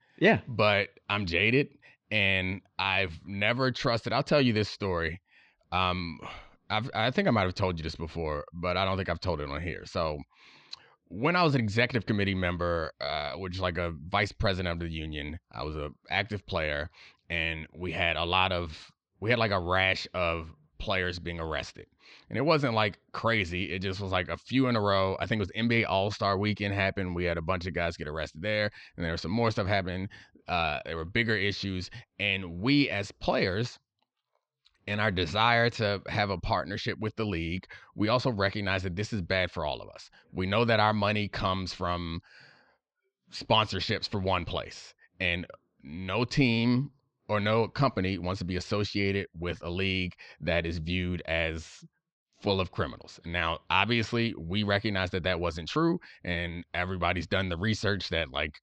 Yeah, but I'm jaded, and I've never trusted. I'll tell you this story. Um, I I think I might have told you this before, but I don't think I've told it on here. So, when I was an executive committee member, uh, which is like a vice president of the union, I was a active player, and we had a lot of we had like a rash of players being arrested and it wasn't like crazy it just was like a few in a row i think it was nba all-star weekend happened we had a bunch of guys get arrested there and there was some more stuff happening uh there were bigger issues and we as players in our desire to have a partnership with the league we also recognize that this is bad for all of us we know that our money comes from sponsorships for one place and no team or no company wants to be associated with a league that is viewed as full of criminals now obviously we recognize that that wasn't true and everybody's done the research that like